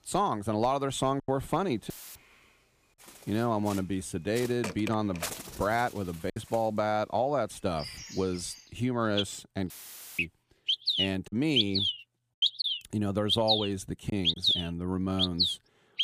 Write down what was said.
songs, and a lot of their songs were funny too. You know, I want to be sedated, beat on the brat with a baseball bat, all that stuff was humorous and And to me, you know there's always the kings and the ramones